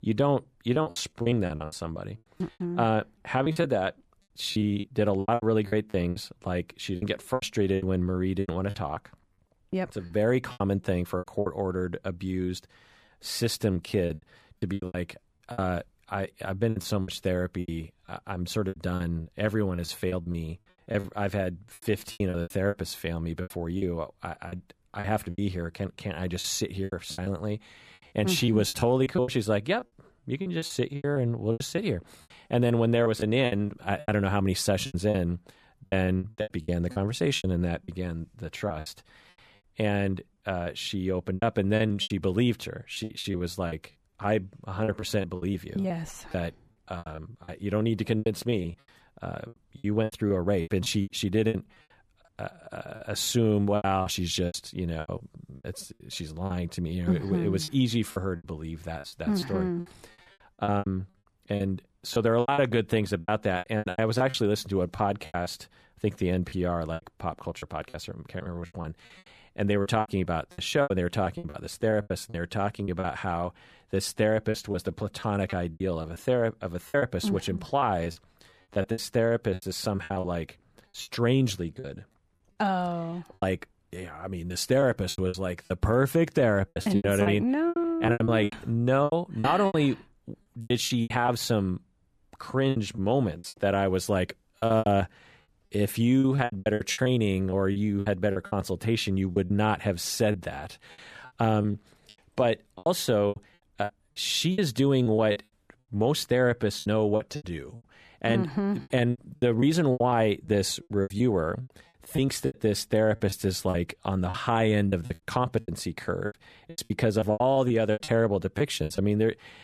You don't you don't spring that on somebody. Mm-hmm. Uh, having said that, she did a lot of really great things. Like, she didn't get frustrated when Marie didn't want to talk. Yep. It's a very common thing for a court ordered, abused system kid to be like, uh, I, I've been in so much therapy. I'm sort of done. Everyone has failed me. Every, I've had 15 other therapists fail me before you. I, I, I have to be here. Can, can't I just sit here silently? And mm-hmm. she was totally cool. She's like, yep, you can just sit here and we'll just sit here. And then, when there was an in, I, I don't know how many sessions in, then that began the conversation and that began the trust. And uh, she opened up and then she believed her. She she was like, I 100% believe you. Yes. That um, I, you don't need to convince me. Uh, you went through a rape. And she, she didn't assume, well, she's just, you know, it's, she's lying to me. You know, mm-hmm. it, it was easy for her to believe that that mm-hmm. story. Um, and so there are a lot of good things about that. and i was actually listening to a podcast, i think the npr, like pop culture podcast, i can't remember which one, and they were talking about this show, and they were talking about this therapist, and they were talking about how this therapist was the platonic ideal of a thera- of a therapist, mm-hmm. which implies that this therapist is somehow like strangely good. Oh, like yeah. I mean, this therapist was like the perfect therapist. You know what I mean? And I'm like, no. Not only did she have some cringe moments that I was like, uh, if you had better training or you had better consultation, you would not have said that. Um, But also, uh, she is doing what most therapists know what to do, and Mm -hmm. and the reason why this reviewer. Thinks that this therapist is like on the high end of the competency curve, it's because of all the other terrible depictions. I mean, it